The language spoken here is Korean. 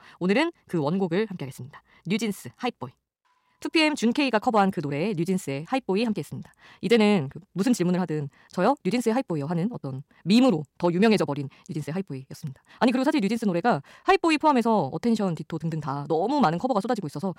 오늘은 그 원곡을 함께 하겠습니다. 뉴진스 하이보이. 2PM 준케이가 커버한 그 노래 뉴진스의 하이보이 함께 했습니다. 이제는 그 무슨 질문을 하든 저요? 뉴진스의 하이보이요 하는 어떤 밈으로 더 유명해져 버린 뉴진스의 하이보이 였습니다. 아니, 그리고 사실 뉴진스 노래가 하이보이 포함해서 어텐션, 디토 등등 다 너무 많은 커버가 쏟아지고 있어서